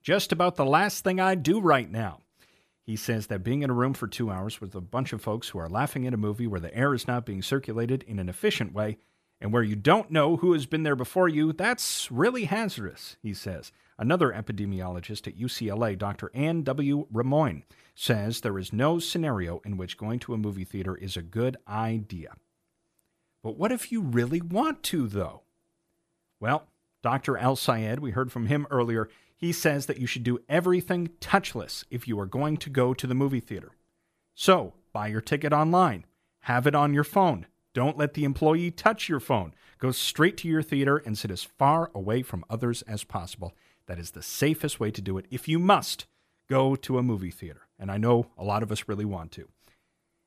just about the last thing i'd do right now. he says that being in a room for two hours with a bunch of folks who are laughing at a movie where the air is not being circulated in an efficient way. And where you don't know who has been there before you, that's really hazardous," he says. Another epidemiologist at UCLA, Dr. Anne W. Ramoin, says there is no scenario in which going to a movie theater is a good idea. But what if you really want to, though? Well, Dr. Al Sayed, we heard from him earlier. He says that you should do everything touchless if you are going to go to the movie theater. So buy your ticket online, have it on your phone. Don't let the employee touch your phone. Go straight to your theater and sit as far away from others as possible. That is the safest way to do it. If you must, go to a movie theater. And I know a lot of us really want to.